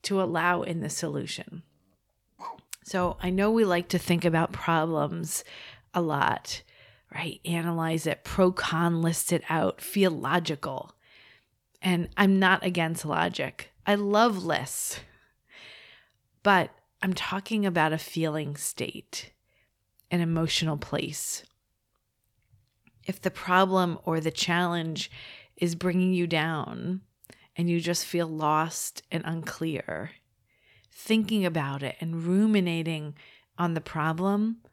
to allow in the solution so i know we like to think about problems a lot right analyze it pro con list it out feel logical and I'm not against logic. I love lists. But I'm talking about a feeling state, an emotional place. If the problem or the challenge is bringing you down and you just feel lost and unclear, thinking about it and ruminating on the problem